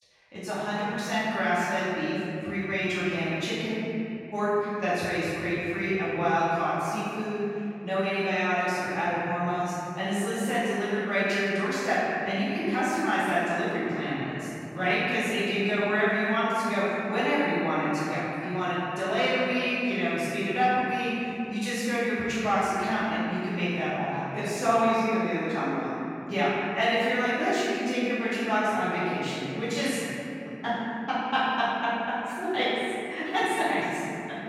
It's 100% grass fed beef, free range organic chicken, pork that's raised crate free, and wild caught seafood no antibiotics or added hormones and as liz said delivered right to your doorstep and you can customize that delivery plan liz right because yep. it can go wherever you want it to go whenever you want it to go if you want to delay it a week you know speed it up a week you just go to your butcher box account and you can make that all happen it's so easy to manage online yeah and if you're like liz you can take your butcher box on vacation which is That's nice.